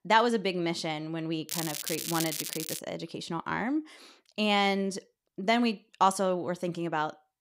that was a big mission when we kind of create wanted to create this educational arm, and then we also were thinking about